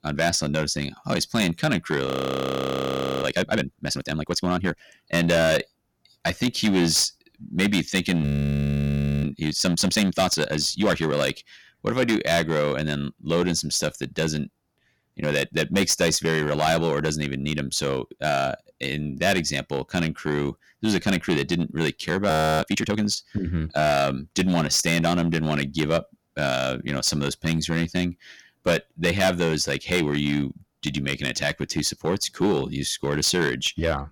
on Vassal and noticing, oh, he's playing cunning crew. Like I've, I've been messing with them. Like what's going on here? And uh, I think he was maybe thinking he's some some same thoughts as you are here. were like, what if I do aggro and then load in some stuff that doesn't, you know, that that makes dice very reliable or doesn't even need them. So uh, in that example, cunning crew this is a kind of crew that didn't really care about feature tokens mm-hmm. um, didn't want to stand on them didn't want to give up uh, you know some of those pings or anything but they have those like hey were you did you make an attack with two supports cool you scored a surge